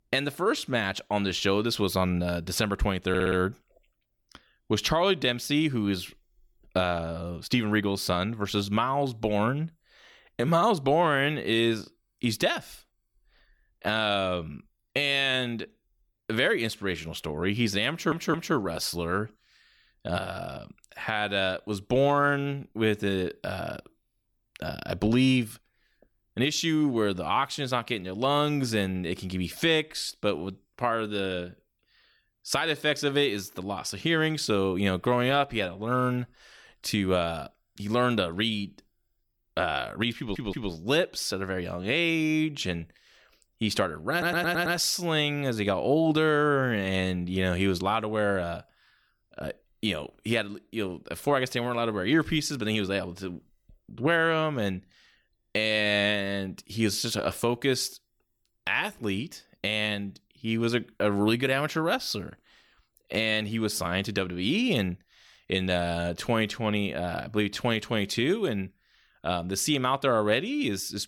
And the first match on this show, this was on uh, December 23rd, was Charlie Dempsey, who is. Uh, Steven Regal's son versus Miles Bourne. And Miles Bourne is, he's deaf. Um, and a very inspirational story. He's an amateur wrestler. Uh, had a, was born with, a, uh, uh, I believe, an issue where the oxygen is not getting your lungs and it can be fixed. But with part of the side effects of it is the loss of hearing. So, you know, growing up, he had to learn to uh he learned to read uh read people's lips at a very young age and he started wrestling as he got older and you know he was allowed to wear uh uh you know he had you know before i guess they weren't allowed to wear earpieces but then he was able to wear them and and he was just a focused athlete and he was a, a really good amateur wrestler and he was signed to wwe and in uh 2020 uh i believe 2022 and um to see him out there already is is